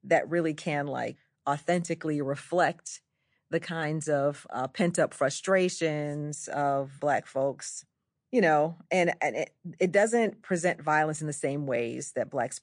that really can like authentically reflect the kinds of uh, pent up frustrations of black folks you know and, and it, it doesn't present violence in the same ways that black